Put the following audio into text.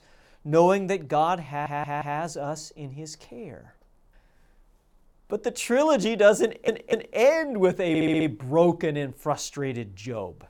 knowing that God has us in His care. But the trilogy doesn't end with a broken and frustrated Job.